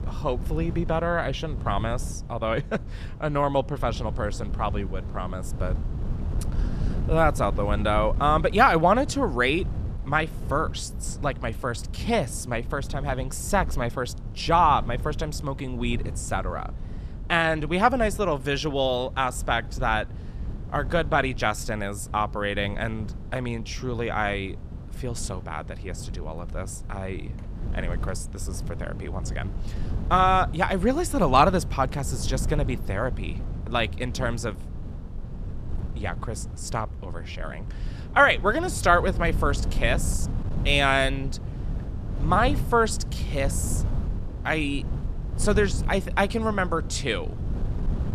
hopefully be better i shouldn't promise although a normal professional person probably would promise but that's out the window um, but yeah i wanted to rate my firsts like my first kiss my first time having sex my first job my first time smoking weed etc and we have a nice little visual aspect that our good buddy justin is operating and i mean truly i Feels so bad that he has to do all of this. I anyway, Chris, this is for therapy once again. Uh, yeah, I realized that a lot of this podcast is just gonna be therapy, like in terms of, yeah, Chris, stop oversharing. All right, we're gonna start with my first kiss. And my first kiss, I so there's I th- I can remember two.